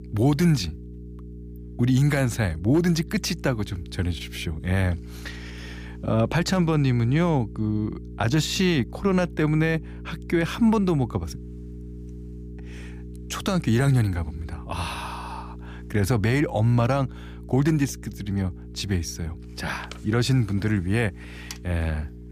뭐든지 우리 인간사에 뭐든지 끝이 있다고 좀 전해주십시오. 예. 아, 8,000번님은요, 그 아저씨 코로나 때문에 학교에 한 번도 못 가봤어요. 초등학교 1학년인가 봅니다. 아. 그래서 매일 엄마랑 골든 디스크 들으며 집에 있어요. 자, 이러신 분들을 위해. 예